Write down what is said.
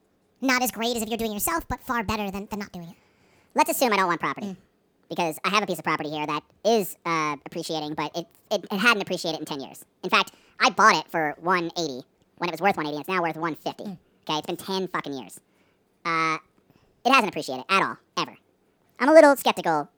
not as great as if you're doing it yourself, but far better than than not doing it. Let's assume I don't want property, mm. because I have a piece of property here that is uh, appreciating, but it it it hadn't appreciated in ten years. In fact, I bought it for one eighty when it was worth one eighty, and it's now worth one fifty. Mm. Okay, it's been ten fucking years. Uh. It hasn't appreciated it at all, ever. I'm a little skeptical